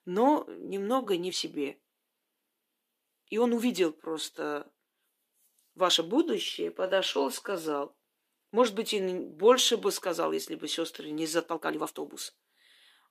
Но немного не в себе. И он увидел просто ваше будущее, подошел и сказал, может быть, и больше бы сказал, если бы сестры не затолкали в автобус.